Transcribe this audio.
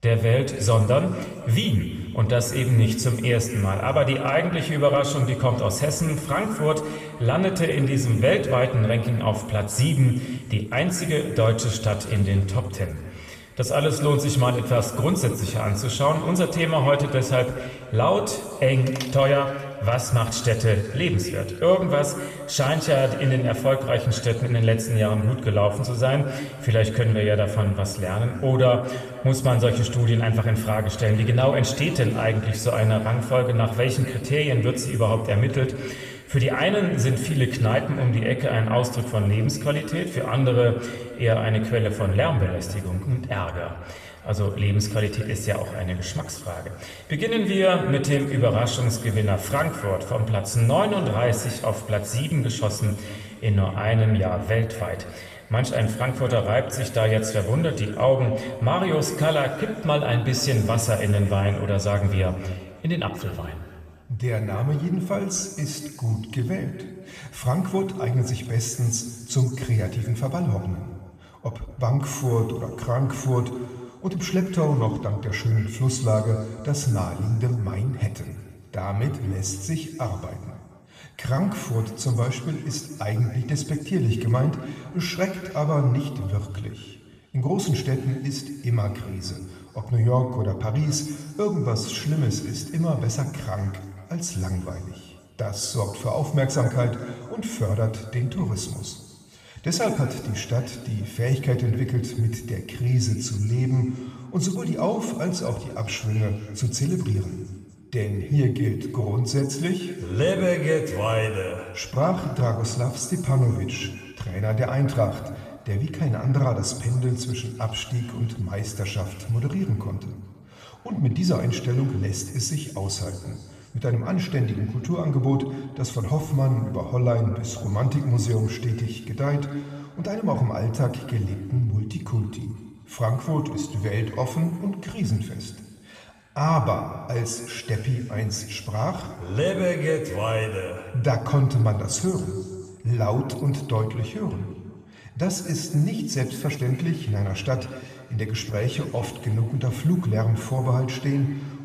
der Welt, sondern Wien. Und das eben nicht zum ersten Mal. Aber die eigentliche Überraschung, die kommt aus Hessen. Frankfurt landete in diesem weltweiten Ranking auf Platz 7, die einzige deutsche Stadt in den Top Ten das alles lohnt sich mal etwas grundsätzlicher anzuschauen. Unser Thema heute deshalb laut, eng, teuer, was macht Städte lebenswert? Irgendwas scheint ja in den erfolgreichen Städten in den letzten Jahren gut gelaufen zu sein. Vielleicht können wir ja davon was lernen oder muss man solche Studien einfach in Frage stellen? Wie genau entsteht denn eigentlich so eine Rangfolge? Nach welchen Kriterien wird sie überhaupt ermittelt? Für die einen sind viele Kneipen um die Ecke ein Ausdruck von Lebensqualität, für andere eher eine Quelle von Lärmbelästigung und Ernst. Also, Lebensqualität ist ja auch eine Geschmacksfrage. Beginnen wir mit dem Überraschungsgewinner Frankfurt, vom Platz 39 auf Platz 7 geschossen in nur einem Jahr weltweit. Manch ein Frankfurter reibt sich da jetzt verwundert die Augen. Marius Kalla kippt mal ein bisschen Wasser in den Wein oder sagen wir in den Apfelwein. Der Name jedenfalls ist gut gewählt. Frankfurt eignet sich bestens zum kreativen Verballhornen ob bankfurt oder krankfurt und im schlepptau noch dank der schönen flusslage das naheliegende main hätten damit lässt sich arbeiten. krankfurt zum beispiel ist eigentlich despektierlich gemeint schreckt aber nicht wirklich in großen städten ist immer krise ob new york oder paris irgendwas schlimmes ist immer besser krank als langweilig das sorgt für aufmerksamkeit und fördert den tourismus. Deshalb hat die Stadt die Fähigkeit entwickelt, mit der Krise zu leben und sowohl die Auf- als auch die Abschwünge zu zelebrieren. Denn hier gilt grundsätzlich, Lebe geht Weide, sprach Dragoslav Stepanovic, Trainer der Eintracht, der wie kein anderer das Pendeln zwischen Abstieg und Meisterschaft moderieren konnte. Und mit dieser Einstellung lässt es sich aushalten. Mit einem anständigen Kulturangebot, das von Hoffmann über Hollein bis Romantikmuseum stetig gedeiht, und einem auch im Alltag gelebten Multikulti. Frankfurt ist weltoffen und krisenfest. Aber als Steppi einst sprach, Lebe get weide da konnte man das hören, laut und deutlich hören. Das ist nicht selbstverständlich in einer Stadt, in der Gespräche oft genug unter Fluglärmvorbehalt stehen